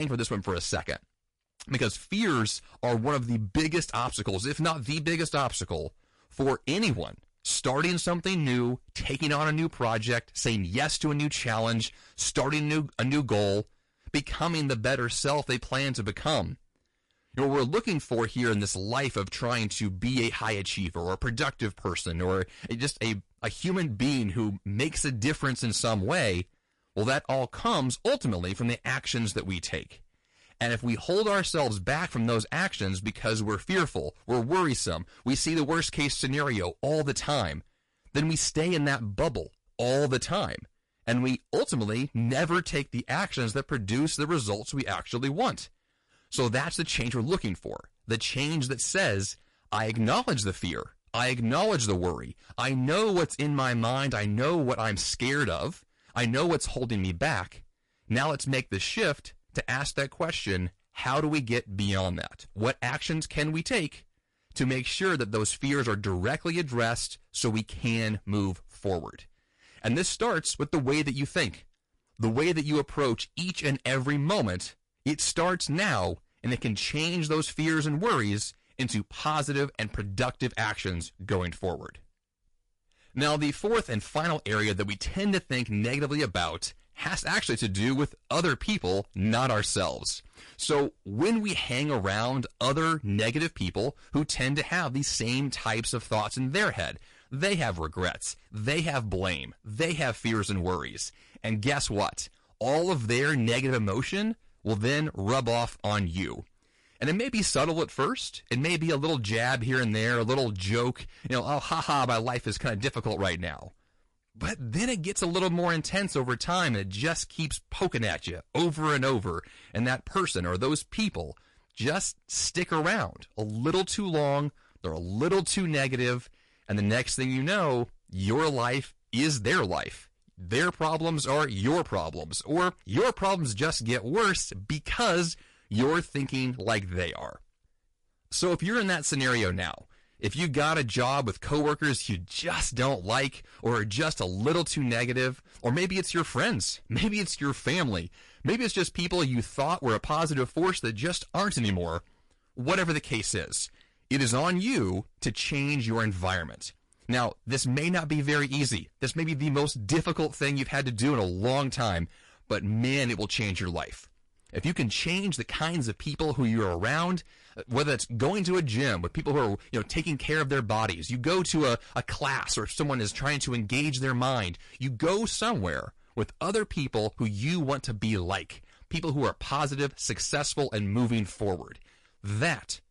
for this one for a second, because fears are one of the biggest obstacles, if not the biggest obstacle, for anyone. Starting something new, taking on a new project, saying yes to a new challenge, starting a new, a new goal, becoming the better self they plan to become. You know, what we're looking for here in this life of trying to be a high achiever or a productive person or just a, a human being who makes a difference in some way, well, that all comes ultimately from the actions that we take. And if we hold ourselves back from those actions because we're fearful, we're worrisome, we see the worst case scenario all the time, then we stay in that bubble all the time. And we ultimately never take the actions that produce the results we actually want. So that's the change we're looking for the change that says, I acknowledge the fear, I acknowledge the worry, I know what's in my mind, I know what I'm scared of, I know what's holding me back. Now let's make the shift. To ask that question, how do we get beyond that? What actions can we take to make sure that those fears are directly addressed so we can move forward? And this starts with the way that you think, the way that you approach each and every moment. It starts now and it can change those fears and worries into positive and productive actions going forward. Now, the fourth and final area that we tend to think negatively about. Has actually to do with other people, not ourselves. So when we hang around other negative people who tend to have these same types of thoughts in their head, they have regrets, they have blame, they have fears and worries. And guess what? All of their negative emotion will then rub off on you. And it may be subtle at first, it may be a little jab here and there, a little joke, you know, oh, haha, my life is kind of difficult right now. But then it gets a little more intense over time and it just keeps poking at you over and over and that person or those people just stick around a little too long, they're a little too negative, and the next thing you know, your life is their life. Their problems are your problems, or your problems just get worse because you're thinking like they are. So if you're in that scenario now, if you got a job with coworkers you just don't like or are just a little too negative or maybe it's your friends, maybe it's your family, maybe it's just people you thought were a positive force that just aren't anymore, whatever the case is, it is on you to change your environment. Now, this may not be very easy. This may be the most difficult thing you've had to do in a long time, but man, it will change your life. If you can change the kinds of people who you're around, whether it's going to a gym with people who are you know taking care of their bodies, you go to a, a class or if someone is trying to engage their mind, you go somewhere with other people who you want to be like, people who are positive, successful, and moving forward. That